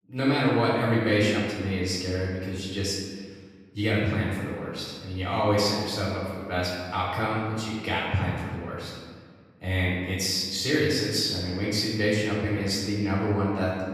no matter what, every base jump to me is scary because you just, you got to plan for the worst. I mean, you always set yourself up for the best outcome, but you got to plan for the worst. And it's serious. It's, I mean, wingsuit base jumping is the number one death,